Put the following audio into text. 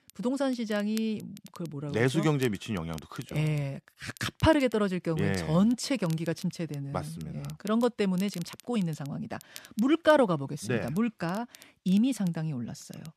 부동산 시장이 그 뭐라고 내수 경제에 미친 영향도 크죠. 예. 가파르게 떨어질 경우에 예. 전체 경기가 침체되는. 맞습니다. 예, 그런 것 때문에 지금 잡고 있는 상황이다. 물가로 가 보겠습니다. 네. 물가 이미 상당히 올랐어요.